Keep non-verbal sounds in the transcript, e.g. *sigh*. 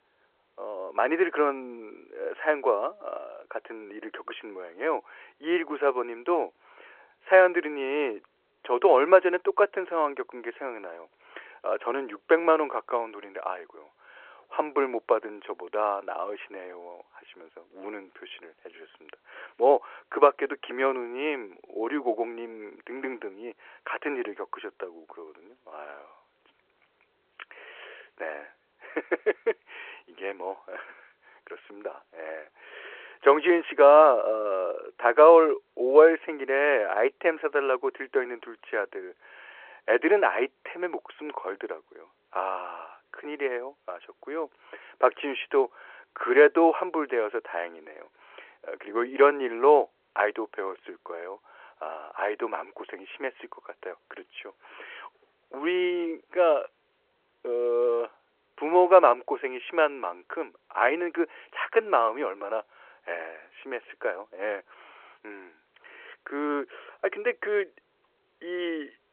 많이들 그런 사연과 아, 같은 일을 겪으신 모양이에요. 2194번 님도 사연 드리니, 저도 얼마 전에 똑같은 상황 겪은 게 생각나요. 아, 저는 600만원 가까운 돈인데, 아이고요. 환불 못 받은 저보다 나으시네요. 하시면서 우는 표시를 해주셨습니다. 뭐, 그 밖에도 김현우님, 5650님 등등등이 같은 일을 겪으셨다고 그러거든요. 아유. 네. *laughs* 이게 뭐, *laughs* 그렇습니다. 네. 정지윤 씨가, 어, 다가올 5월 생일에 아이템 사달라고 들떠있는 둘째 아들. 애들은 아이템에 목숨 걸더라고요. 아, 큰일이에요. 아셨고요. 박진우 씨도, 그래도 환불되어서 다행이네요. 아, 그리고 이런 일로 아이도 배웠을 거예요. 아, 아이도 마음고생이 심했을 것 같아요. 그렇죠. 우리가, 어, 부모가 마음고생이 심한 만큼, 아이는 그 작은 마음이 얼마나, 예, 심했을까요? 예. 음. 그, 아, 근데 그, 이,